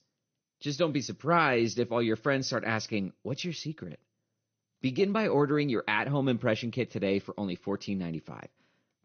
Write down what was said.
Just don't be surprised if all your friends start asking, What's your secret? Begin by ordering your at-home impression kit today for only